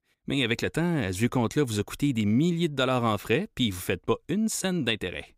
mais avec le temps, à ce compte-là vous a coûté des milliers de dollars en frais, puis vous ne faites pas une scène d'intérêt.